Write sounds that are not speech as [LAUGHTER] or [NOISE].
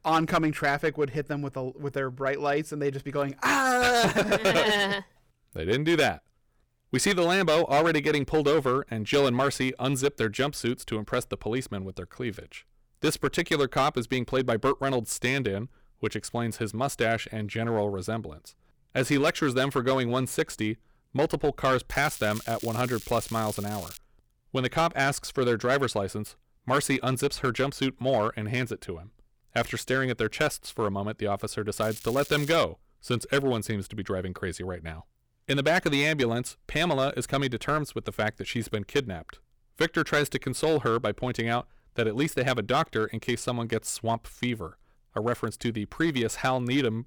oncoming traffic would hit them with, a, with their bright lights and they'd just be going, ah! [LAUGHS] [LAUGHS] they didn't do that. We see the Lambo already getting pulled over and Jill and Marcy unzip their jumpsuits to impress the policeman with their cleavage. This particular cop is being played by Burt Reynolds' stand in, which explains his mustache and general resemblance. As he lectures them for going 160, multiple cars pass them at 100 plus miles an hour. When the cop asks for their driver's license, Marcy unzips her jumpsuit more and hands it to him. After staring at their chests for a moment, the officer decides to let them go, since everyone seems to be driving crazy right now. In the back of the ambulance, Pamela is coming to terms with the fact that she's been kidnapped. Victor tries to console her by pointing out that at least they have a doctor in case someone gets swamp fever, a reference to the previous Hal Needham,